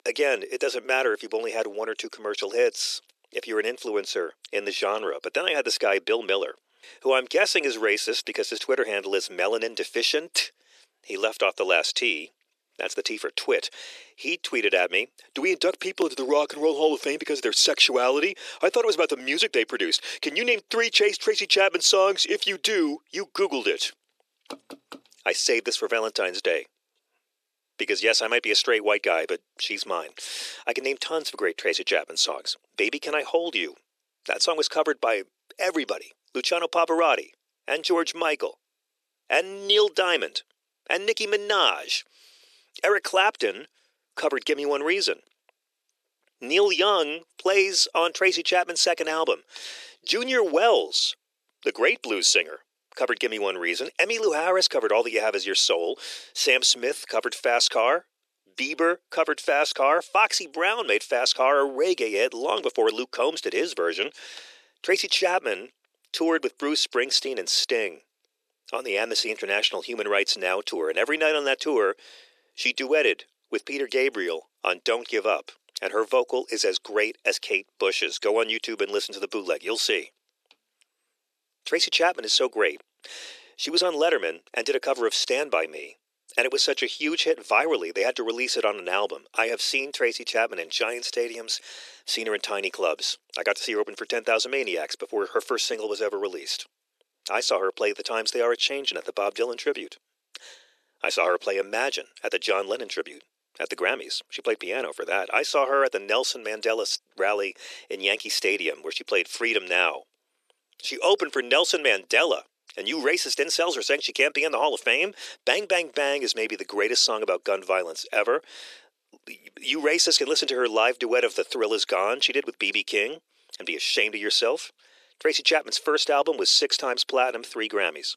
Again, it doesn't matter if you've only had one or two commercial hits, if you're an influencer in the genre. But then I had this guy, Bill Miller, who I'm guessing is racist because his Twitter handle is melanin deficient. He left off the last T. That's the T for twit. He tweeted at me, Do we induct people into the Rock and Roll Hall of Fame because of their sexuality? I thought it was about the music they produced. Can you name three Chase Tracy Chapman songs? If you do, you Googled it. I saved this for Valentine's Day. Because yes, I might be a straight white guy, but she's mine. I can name tons of great Tracy Chapman songs. Baby, Can I Hold You? That song was covered by everybody. Luciano Pavarotti. And George Michael. And Neil Diamond. And Nicki Minaj. Eric Clapton. Covered Gimme One Reason. Neil Young plays on Tracy Chapman's second album. Junior Wells, the great blues singer, covered Gimme One Reason. Emmylou Harris covered All That You Have Is Your Soul. Sam Smith covered Fast Car. Bieber covered Fast Car. Foxy Brown made Fast Car a reggae hit long before Luke Combs did his version. Tracy Chapman toured with Bruce Springsteen and Sting on the Amnesty International Human Rights Now tour. And every night on that tour, she duetted. With Peter Gabriel on Don't Give Up, and her vocal is as great as Kate Bush's. Go on YouTube and listen to the bootleg. You'll see. Tracy Chapman is so great. She was on Letterman and did a cover of Stand By Me, and it was such a huge hit virally, they had to release it on an album. I have seen Tracy Chapman in giant stadiums, seen her in tiny clubs. I got to see her open for 10,000 Maniacs before her first single was ever released. I saw her play The Times They Are a Changin' at the Bob Dylan tribute. I saw her play Imagine at the John Lennon tribute at the grammys she played piano for that i saw her at the nelson mandela rally in yankee stadium where she played freedom now she opened for nelson mandela and you racist incels are saying she can't be in the hall of fame bang bang bang is maybe the greatest song about gun violence ever you racists can listen to her live duet of the thrill is gone she did with bb king and be ashamed of yourself tracy chapman's first album was six times platinum three grammys